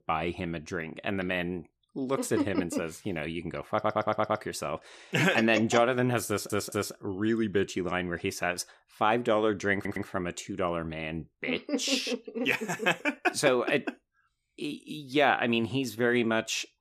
buy him a drink and the man looks at him and says you know you can go fuck yourself and then jonathan has this really bitchy line where he says five dollar drink from a two dollar man bitch yeah. so it yeah, I mean, he's very much